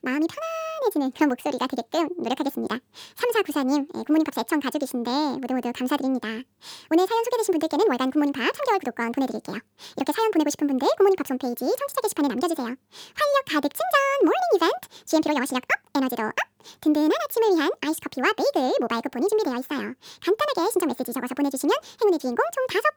마음이 편안해지는 그런 목소리가 되게끔 노력하겠습니다. 3494님, 굿모닝팝스 애청 가족이신데, 모두 모두 감사드립니다. 오늘 사연 소개되신 분들께는 월간 굿모닝팝 3개월 구독권 보내드릴게요. 이렇게 사연 보내고 싶은 분들, 굿모닝팝스 홈페이지 청취자 게시판에 남겨주세요. 활력 가득 충전! 모닝 이벤트! GMP로 영어 실력 업, 에너지도 업! 든든한 아침을 위한 아이스 커피와 베이글 모바일 쿠폰이 준비되어 있어요. 간단하게 신청 메시지 적어서 보내주시면 행운의 주인공